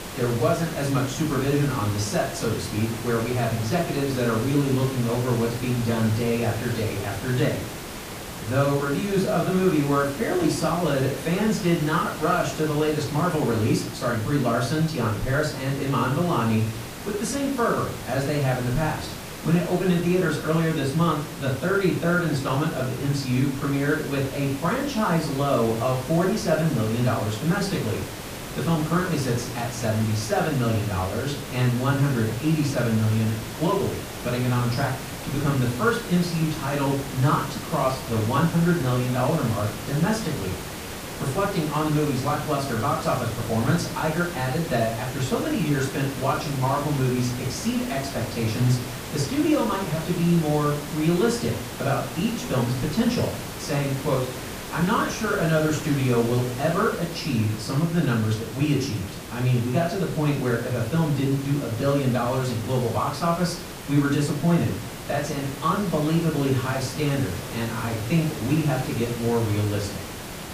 There wasn't as much supervision on the set, so to speak, where we have executives that are really looking over what's being done day after day after day. Though reviews of the movie were fairly solid, fans did not rush to the latest Marvel release starring Brie Larson, Tiana Paris, and Iman Vellani with the same fervor as they have in the past. When it opened in theaters earlier this month, the 33rd installment of the MCU premiered with a franchise low of $47 million domestically. The film currently sits at $77 million and $187 million globally, putting it on track to become the first MCU title not to cross the $100 million mark domestically. Reflecting on the movie's lackluster box office performance, Iger added that after so many years spent watching Marvel movies exceed expectations, the studio might have to be more realistic about each film's potential saying quote i'm not sure another studio will ever achieve some of the numbers that we achieved i mean we got to the point where if a film didn't do a billion dollars in global box office we were disappointed that's an unbelievably high standard and i think we have to get more realistic